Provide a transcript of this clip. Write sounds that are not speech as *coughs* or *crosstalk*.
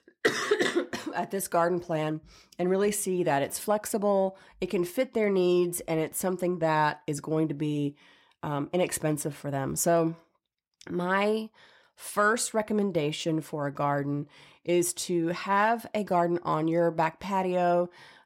*coughs* at this garden plan and really see that it's flexible it can fit their needs and it's something that is going to be, Um, Inexpensive for them. So, my first recommendation for a garden is to have a garden on your back patio.